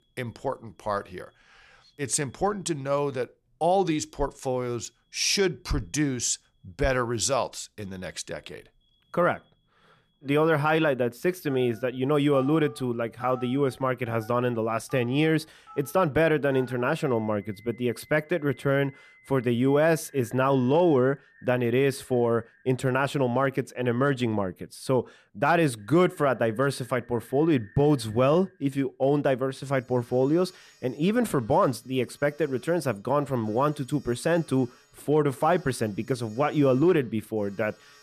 important part here. It's important to know that all these portfolios should produce better results in the next decade. Correct. The other highlight that sticks to me is that you know you alluded to like how the US market has done in the last 10 years. It's done better than international markets, but the expected return for the US is now lower than it is for international markets and emerging markets. So that is good for a diversified portfolio. It bodes well if you own diversified portfolios. And even for bonds, the expected returns have gone from 1 to 2% to 4 to 5% because of what you alluded before that